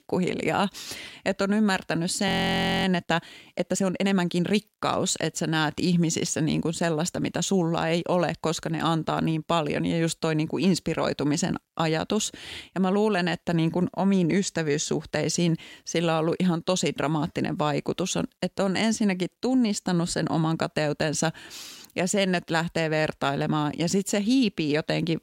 että on ymmärtänyt sen, että että se on enemmänkin rikkaus, että sä näet ihmisissä niin kuin sellaista, mitä sulla ei ole, koska ne antaa niin paljon ja just toi niin kuin inspiroitumisen ajatus. Ja mä luulen, että niin kuin omiin ystävyyssuhteisiin sillä on ollut ihan tosi dramaattinen vaikutus. On, että on ensinnäkin tunnistanut sen oman kateutensa ja sen, että lähtee vertailemaan ja sitten se hiipii jotenkin.